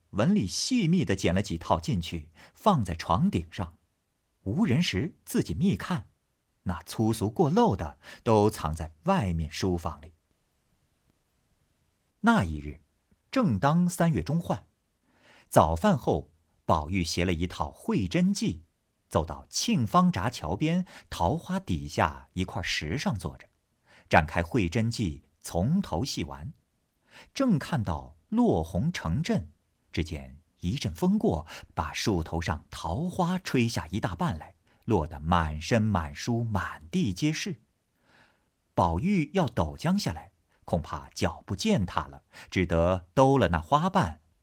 纹理细密的剪了几套进去，放在床顶上。无人时自己密看，那粗俗过露的都藏在外面书房里。那一日，正当三月中换，早饭后，宝玉携了一套《绘真记》，走到庆芳闸桥边桃花底下一块石上坐着，展开《绘真记》。从头戏完，正看到落红成阵，只见一阵风过，把树头上桃花吹下一大半来，落得满身满书满地皆是。宝玉要抖浆下来，恐怕脚不见他了，只得兜了那花瓣